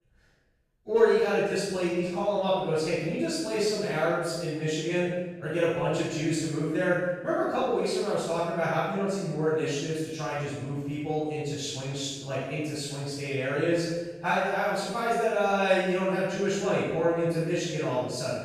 Or you got to displace, he's calling them up and goes, Hey, can you displace some Arabs in Michigan or get a bunch of Jews to move there? Remember a couple weeks ago when I was talking about how come you don't see more initiatives to try and just move people into swing, like into swing state areas? I'm surprised that uh, you don't have Jewish money pouring into Michigan all of a sudden.